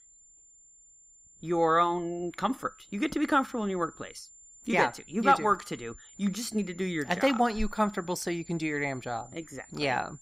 your own comfort. You get to be comfortable in your workplace. You yeah. get to. You've you got to. work to do. You just need to do your job. And they want you comfortable so you can do your damn job. Exactly. Yeah.